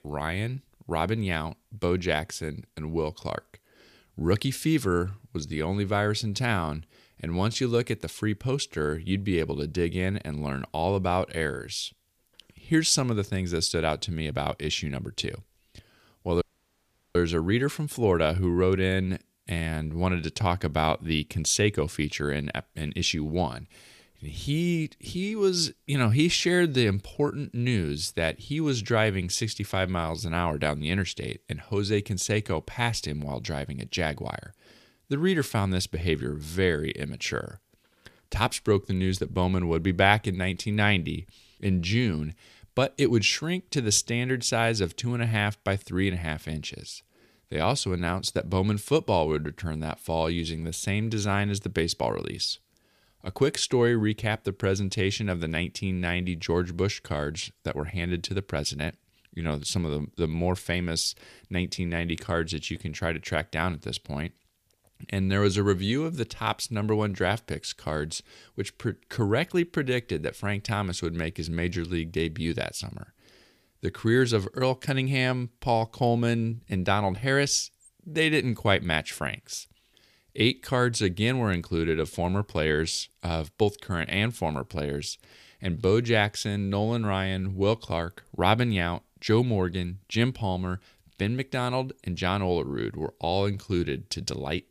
Ryan, Robin Yount, Bo Jackson, and Will Clark. Rookie fever was the only virus in town, and once you look at the free poster, you'd be able to dig in and learn all about errors. Here's some of the things that stood out to me about issue number two. Well, there's a reader from Florida who wrote in, and wanted to talk about the conseco feature in, in issue one he he was you know he shared the important news that he was driving sixty five miles an hour down the interstate and jose conseco passed him while driving a jaguar the reader found this behavior very immature. tops broke the news that bowman would be back in nineteen ninety in june but it would shrink to the standard size of two and a half by three and a half inches. They also announced that Bowman football would return that fall using the same design as the baseball release. A quick story recap the presentation of the 1990 George Bush cards that were handed to the president. You know, some of the, the more famous 1990 cards that you can try to track down at this point. And there was a review of the tops' number one draft picks cards, which pre- correctly predicted that Frank Thomas would make his major league debut that summer. The careers of Earl Cunningham, Paul Coleman, and Donald Harris—they didn't quite match Frank's. Eight cards again were included of former players, of both current and former players, and Bo Jackson, Nolan Ryan, Will Clark, Robin Yount, Joe Morgan, Jim Palmer, Ben McDonald, and John Olerud were all included to delight